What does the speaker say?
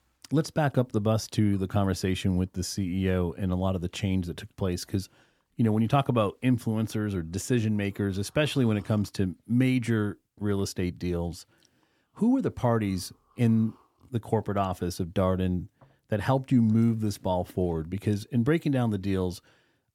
Let's back up the bus to the conversation with the CEO and a lot of the change that took place cuz you know when you talk about influencers or decision makers especially when it comes to major real estate deals who were the parties in the corporate office of Darden that helped you move this ball forward because in breaking down the deals